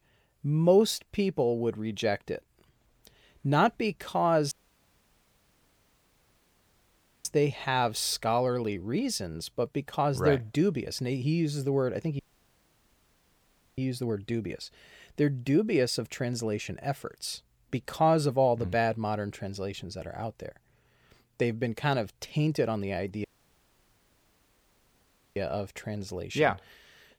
most people would reject it. Not because they have scholarly reasons, but because right. they're dubious. Now, he uses the word, I think he used the word dubious. They're dubious of translation efforts because of all the mm-hmm. bad modern translations that are out there they've been kind of tainted on the idea of translation yeah.